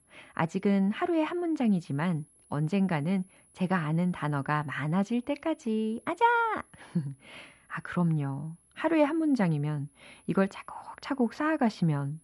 아직은 하루에 한 문장이지만 언젠가는 제가 아는 단어가 많아질 때까지 아자. 아, 그럼요. 하루에 한 문장이면 이걸 차곡차곡 쌓아가시면,